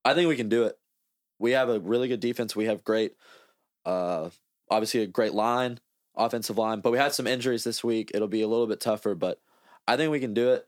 i think we can do it we have a really good defense we have great uh, obviously a great line Offensive line, but we had some injuries this week. It'll be a little bit tougher, but I think we can do it.